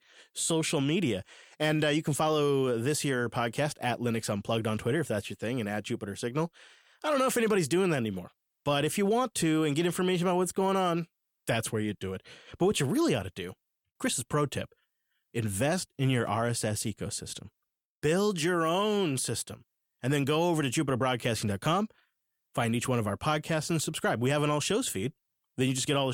social media and uh, you can follow this year podcast at linux unplugged on twitter if that's your thing and at jupiter signal i don't know if anybody's doing that anymore but if you want to and get information about what's going on, that's where you do it. But what you really ought to do, Chris's pro tip, invest in your RSS ecosystem, build your own system, and then go over to jupiterbroadcasting.com, find each one of our podcasts and subscribe. We have an all shows feed. Then you just get all